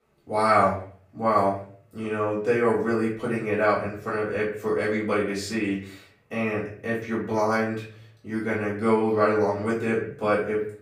wow wow you know they are really putting it out in front of ev- for everybody to see and if you're blind you're going to go right along with it but if,